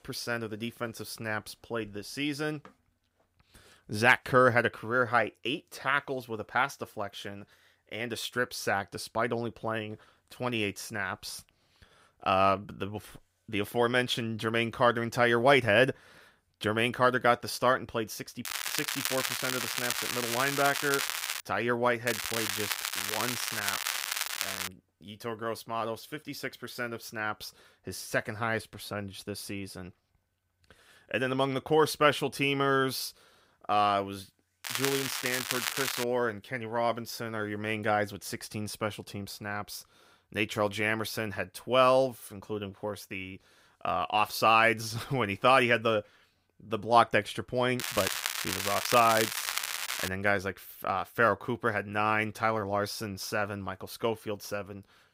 of the defensive snaps played this season. Zach Kerr had a career high eight tackles with a pass deflection and a strip sack despite only playing 28 snaps. Uh, the before, the aforementioned Jermaine Carter and Tyre Whitehead. Jermaine Carter got the start and played 60 64% of the snaps at middle linebacker. Tyre Whitehead played just one snap and Gross models 56% of snaps, his second highest percentage this season. And then among the core special teamers, uh was Julian Stanford, Chris Orr, and Kenny Robinson are your main guys with 16 special team snaps. Nate Charles Jamerson had 12, including, of course, the uh, offsides when he thought he had the the blocked extra point, but he was offsides. And then guys like Farrell uh, Cooper had nine, Tyler Larson, seven, Michael Schofield, seven,